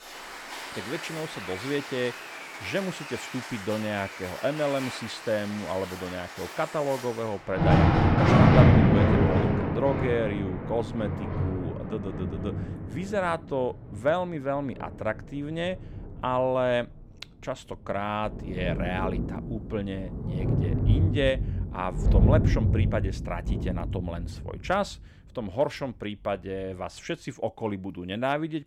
tak väčšinou sa dozviete, že musíte vstúpiť do nejakého MLM systému alebo do nejakého katalógového predaja a štandardne budete ponúkať drogériu, kozmetiku, d. d, d, d, d. Vyzerá to veľmi, veľmi atraktívne ale častokrát je realita úplne niekde inde a v tom lepšom prípade stratíte na tom len svoj čas, v tom horšom prípade vás všetci v okolí budú nenávidieť,